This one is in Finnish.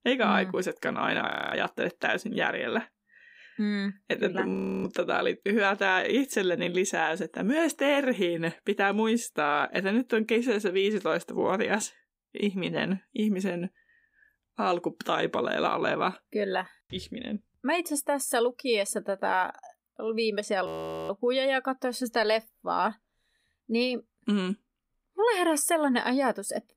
Eikä mm. aikuisetkaan aina ajattele täysin järjellä. Mm, että t- mutta tämä oli hyvä itselleni lisäys, että myös terhin pitää muistaa, että nyt on kesässä 15-vuotias ihminen, ihmisen alkutaipaleella oleva kyllä. ihminen. Mä itse asiassa tässä lukiessa tätä viimeisiä lukuja ja katsoessa sitä leffaa, niin. Mm. Mulle heräsi sellainen ajatus, että